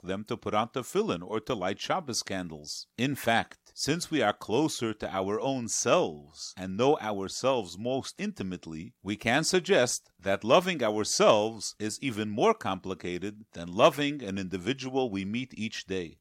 them to put on tefillin or to light Shabbos candles. In fact, since we are closer to our own selves and know ourselves most intimately, we can suggest that loving ourselves is even more complicated than loving an individual we meet each day.